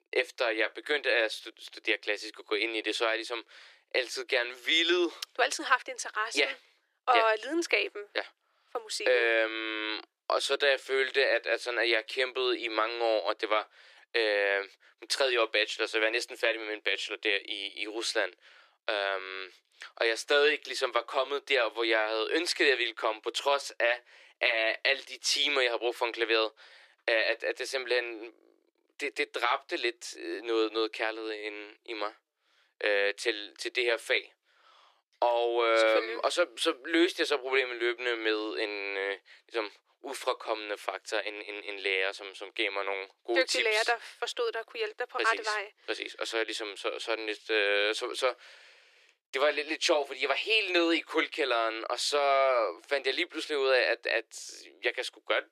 efter jeg begyndte at studere klassisk og gå ind i det, så er jeg ligesom altid gerne vildt. Du har altid haft interesse ja. og ja. lidenskaben ja. for musikken. Øhm, og så da jeg følte, at altså, jeg kæmpede i mange år, og det var øh, min tredje år bachelor, så jeg var næsten færdig med min bachelor der i, i Rusland, øhm, og jeg stadig ikke ligesom var kommet der, hvor jeg havde ønsket at jeg ville komme på trods af, af alle de timer jeg har brugt for en klaveret. at at det simpelthen det, det dræbte lidt noget noget kærlighed ind i mig øh, til til det her fag. Og, øh, og så, så løste jeg så problemet løbende med en øh, ligesom faktor en, en en lærer, som som gav mig nogle gode det er tips. En lærer der forstod der kunne hjælpe dig på Præcis. rette vej. Præcis. Og så er ligesom så, sådan lidt øh, så, så det var lidt, lidt sjovt, fordi jeg var helt nede i kuldkælderen, og så fandt jeg lige pludselig ud af, at, at jeg kan sgu godt